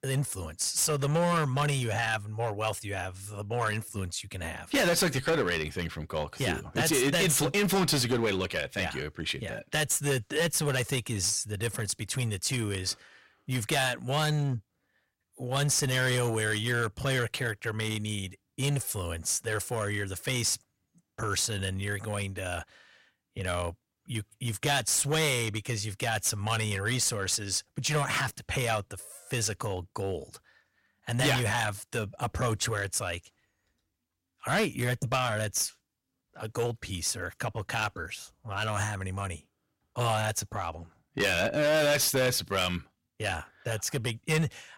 influence. So the more money you have, and more wealth you have, the more influence you can have. Yeah, that's like the credit rating thing from Call. Of yeah, that's, it's, that's, it, it, that's influence. The, is a good way to look at it. Thank yeah, you, I appreciate yeah, that. that's the that's what I think is the difference between the two is you've got one one scenario where your player character may need influence. Therefore, you're the face person and you're going to you know you you've got sway because you've got some money and resources but you don't have to pay out the physical gold and then yeah. you have the approach where it's like all right you're at the bar that's a gold piece or a couple of coppers Well, i don't have any money oh that's a problem yeah uh, that's that's a problem yeah that's a big and